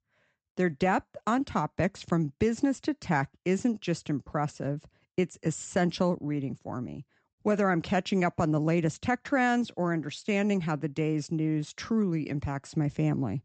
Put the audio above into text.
Their depth on topics from business to tech isn't just impressive, it's essential reading for me. Whether I'm catching up on the latest tech trends or understanding how the day's news truly impacts my family,